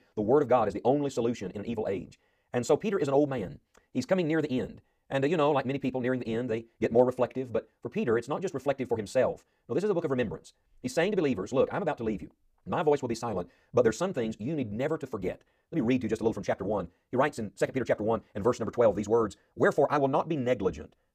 The Word of God is the only solution in an evil age. And so Peter is an old man. He's coming near the end. And, uh, you know, like many people, nearing the end, they get more reflective. But for Peter, it's not just reflective for himself. No, this is a book of remembrance. He's saying to believers, Look, I'm about to leave you. My voice will be silent, but there's some things you need never to forget. Let me read to you just a little from chapter 1 he writes in 2 peter chapter 1 and verse number 12 these words wherefore i will not be negligent